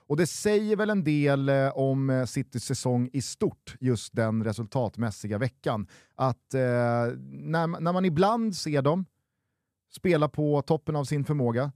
Och det säger väl en del eh, om Citys säsong i stort, just den resultatmässiga veckan. Att eh, när, när man ibland ser dem spela på toppen av sin förmåga